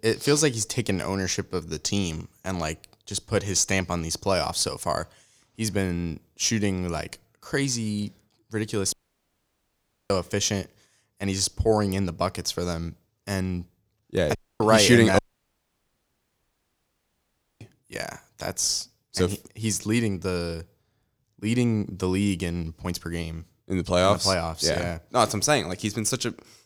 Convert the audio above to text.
it feels like he's taken ownership of the team and like just put his stamp on these playoffs so far. He's been shooting like crazy, ridiculous so efficient and he's just pouring in the buckets for them. And yeah, I you're right. He's shooting in that. 90. Yeah, that's so he, he's leading the. Leading the league in points per game in the playoffs. In the Playoffs, yeah. yeah. No, that's what I'm saying. Like he's been such a,